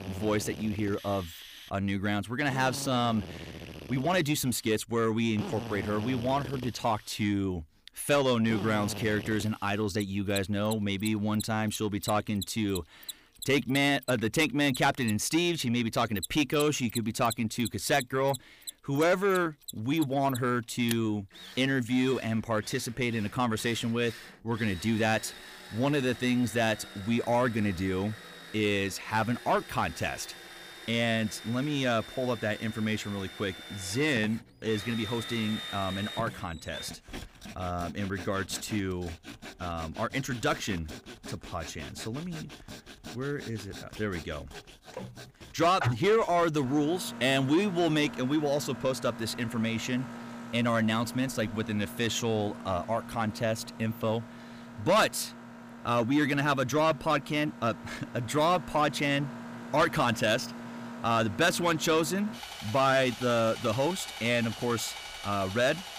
voice that you hear of on new we're going to have some we want to do some skits where we incorporate her we want her to talk to Fellow Newgrounds characters and idols that you guys know. Maybe one time she'll be talking to Tank Man, uh, the Tank Man Captain and Steve. She may be talking to Pico. She could be talking to Cassette Girl. Whoever we want her to interview and participate in a conversation with, we're going to do that. One of the things that we are going to do is have an art contest. And let me uh, pull up that information really quick. Zen is going to be hosting um, an art contest. Um, in regards to um, our introduction to Podchan, so let me. Where is it? Oh, there we go. Drop. Ah. Here are the rules, and we will make, and we will also post up this information in our announcements, like with an official uh, art contest info. But uh, we are gonna have a draw Podchan, uh, a draw a Podchan art contest. Uh, the best one chosen by the the host, and of course, uh, red.